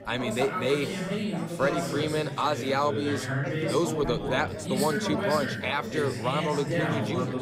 I mean, they they Freddie Freeman, Ozzy Albie's those were the that's the one two punch after Ronald Acuna Jr.